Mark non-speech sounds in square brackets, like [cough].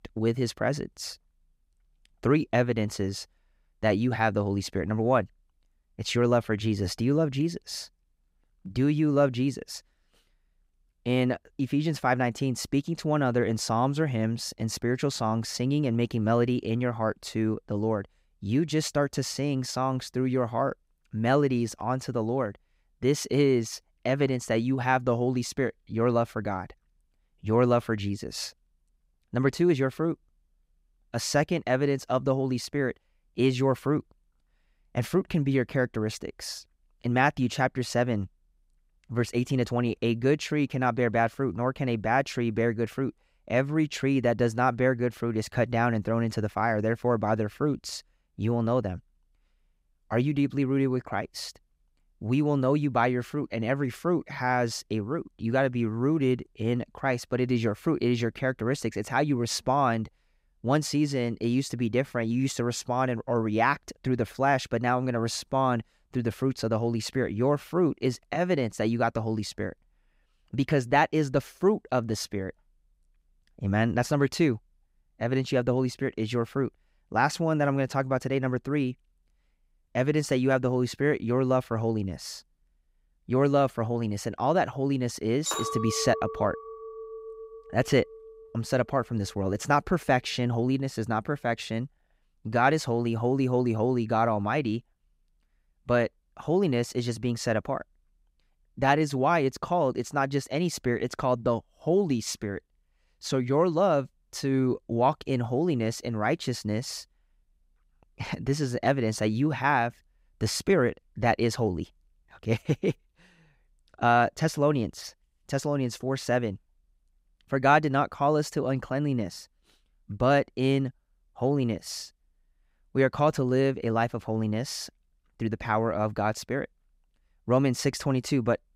with his presence. Three evidences that you have the Holy Spirit. Number 1. It's your love for Jesus. Do you love Jesus? Do you love Jesus? In Ephesians 5:19, speaking to one another in psalms or hymns and spiritual songs, singing and making melody in your heart to the Lord. You just start to sing songs through your heart, melodies onto the Lord. This is Evidence that you have the Holy Spirit, your love for God, your love for Jesus. Number two is your fruit. A second evidence of the Holy Spirit is your fruit. And fruit can be your characteristics. In Matthew chapter 7, verse 18 to 20, a good tree cannot bear bad fruit, nor can a bad tree bear good fruit. Every tree that does not bear good fruit is cut down and thrown into the fire. Therefore, by their fruits, you will know them. Are you deeply rooted with Christ? We will know you by your fruit, and every fruit has a root. You got to be rooted in Christ, but it is your fruit, it is your characteristics. It's how you respond. One season, it used to be different. You used to respond or react through the flesh, but now I'm going to respond through the fruits of the Holy Spirit. Your fruit is evidence that you got the Holy Spirit because that is the fruit of the Spirit. Amen. That's number two. Evidence you have the Holy Spirit is your fruit. Last one that I'm going to talk about today, number three. Evidence that you have the Holy Spirit, your love for holiness, your love for holiness. And all that holiness is, is to be set apart. That's it. I'm set apart from this world. It's not perfection. Holiness is not perfection. God is holy, holy, holy, holy, God Almighty. But holiness is just being set apart. That is why it's called, it's not just any spirit, it's called the Holy Spirit. So your love to walk in holiness and righteousness. This is evidence that you have the spirit that is holy. Okay, [laughs] uh, Thessalonians Thessalonians four seven, for God did not call us to uncleanliness, but in holiness, we are called to live a life of holiness through the power of God's Spirit. Romans six twenty two, but